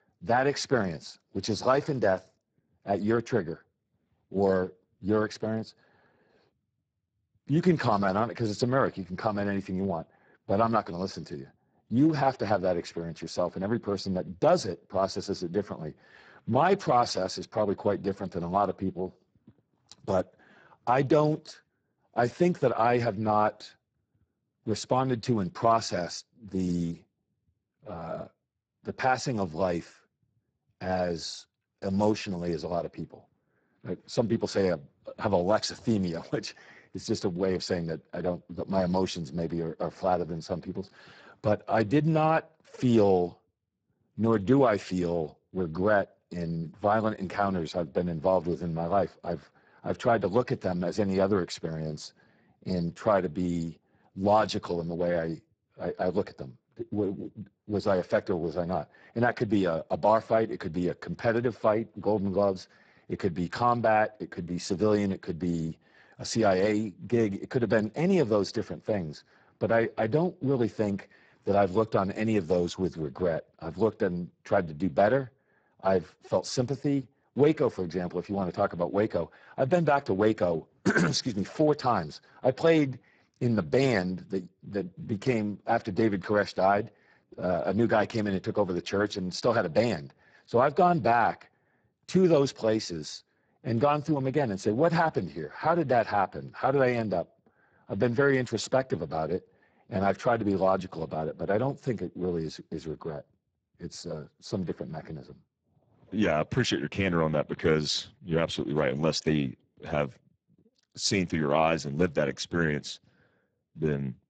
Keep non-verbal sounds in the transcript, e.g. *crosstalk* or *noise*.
that experience, which is life and death at your trigger, or your experience, you can comment on it because it's a miracle. You can comment anything you want. But I'm not gonna listen to you. You have to have that experience yourself, and every person that does it processes it differently. My process is probably quite different than a lot of people, but I don't I think that I have not. Responded to and processed the uh, the passing of life as emotionally as a lot of people. Uh, some people say I have a lexithemia, which is just a way of saying that I don't that my emotions maybe are, are flatter than some people's. But I did not feel, nor do I feel regret in violent encounters I've been involved with in my life. I've I've tried to look at them as any other experience, and try to be logical in the way I, I, I look at them was I affected or was I not and that could be a, a bar fight it could be a competitive fight golden gloves it could be combat it could be civilian it could be a CIA gig it could have been any of those different things but I, I don't really think that I've looked on any of those with regret I've looked and tried to do better I've felt sympathy Waco for example if you want to talk about Waco I've been back to Waco *clears throat* excuse me four times I played, in the band that, that became after David Koresh died, uh, a new guy came in and took over the church and still had a band. So I've gone back to those places and gone through them again and say, What happened here? How did that happen? How did I end up? I've been very introspective about it and I've tried to be logical about it, but I don't think it really is, is regret. It's uh, some different mechanism. Yeah, I appreciate your candor on that because you're absolutely right. Unless they have seen through your eyes and lived that experience, then